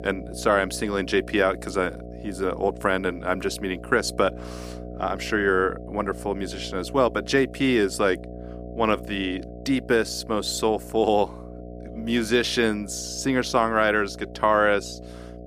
And sorry, I'm singling JP out because he's an old friend, and I'm just meeting Chris. But I'm sure you're a wonderful musician as well. But JP is like. One of the deepest, most soulful musicians, singer-songwriters, guitarists,